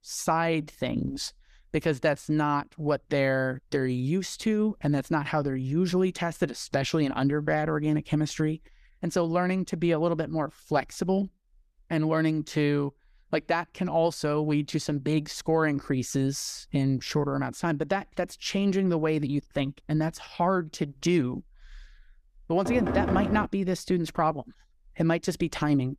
side things because that's not what they're they're used to and that's not how they're usually tested especially in undergrad organic chemistry and so learning to be a little bit more flexible and learning to like that can also lead to some big score increases in shorter amounts of time but that that's changing the way that you think and that's hard to do but once again that might not be the student's problem it might just be timing